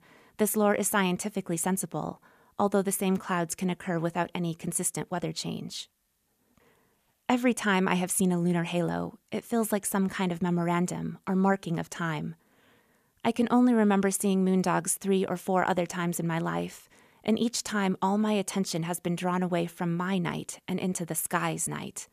this lore is scientifically sensible, although the same clouds can occur without any consistent weather change. Every time I have seen a lunar halo, it feels like some kind of memorandum or marking of time. I can only remember seeing moon dogs three or four other times in my life, and each time all my attention has been drawn away from my night and into the sky's night.